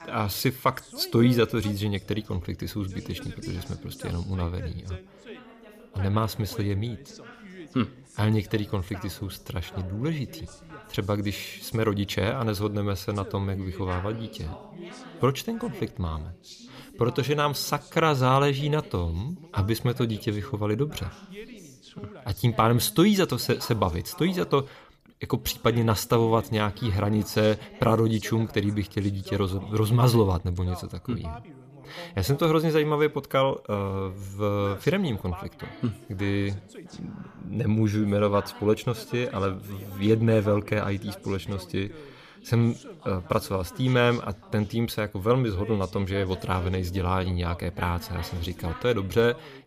A si fakt stojí za to říct, že některé konflikty jsou zbytečný, protože jsme prostě jenom unavený. A, a nemá smysl je mít. Hm. Ale některé konflikty jsou strašně důležitý. Třeba když jsme rodiče a nezhodneme se na tom, jak vychovávat dítě. Proč ten konflikt máme? Protože nám sakra záleží na tom, aby jsme to dítě vychovali dobře. Hm. A tím pádem stojí za to se, se bavit, stojí za to. Jako případně nastavovat nějaké hranice prarodičům, který by chtěli dítě roz- rozmazlovat nebo něco takového. Hmm. Já jsem to hrozně zajímavě potkal uh, v firmním konfliktu, hmm. kdy nemůžu jmenovat společnosti, ale v jedné velké IT společnosti jsem pracoval s týmem a ten tým se jako velmi zhodl na tom, že je otrávený vzdělání nějaké práce. Já jsem říkal, to je dobře,